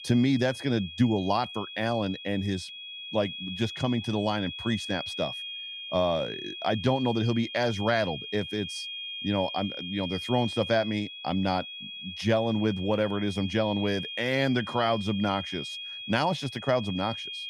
to me that's going to do a lot for Allen and his like just coming to the line and pre-snap stuff uh I don't know that he'll be as rattled if it's you know, I'm, you know, they're throwing stuff at me. I'm not gelling with whatever it is I'm gelling with, and the crowd's obnoxious. Now it's just the crowd's obnoxious.